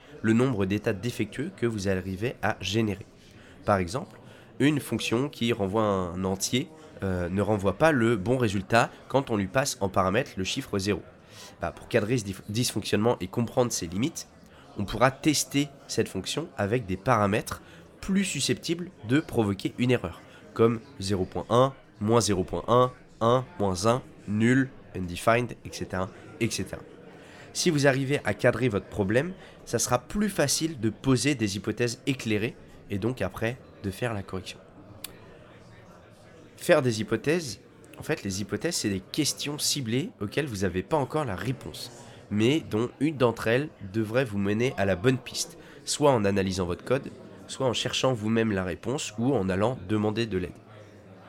le nombre d'états défectueux que vous arrivez à générer. Par exemple, une fonction qui renvoie un entier. Euh, ne renvoie pas le bon résultat quand on lui passe en paramètre le chiffre 0. Bah, pour cadrer ce dysfonctionnement et comprendre ses limites, on pourra tester cette fonction avec des paramètres plus susceptibles de provoquer une erreur, comme 0.1, moins 0.1, 1, moins 1, nul, undefined, etc., etc. Si vous arrivez à cadrer votre problème, ça sera plus facile de poser des hypothèses éclairées et donc après de faire la correction. Faire des hypothèses, en fait, les hypothèses, c'est des questions ciblées auxquelles vous n'avez pas encore la réponse, mais dont une d'entre elles devrait vous mener à la bonne piste, soit en analysant votre code, soit en cherchant vous-même la réponse ou en allant demander de l'aide.